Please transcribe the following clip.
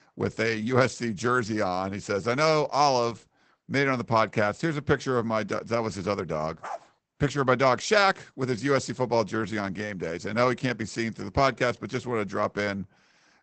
with a USC jersey on. He says, I know Olive made it on the podcast. Here's a picture of my dog. That was his other dog. Picture of my dog, Shaq, with his USC football jersey on game days. I know he can't be seen through the podcast, but just want to drop in.